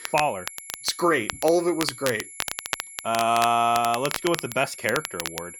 faller, it's great. All of it was great. Uh, let's go with the best character award.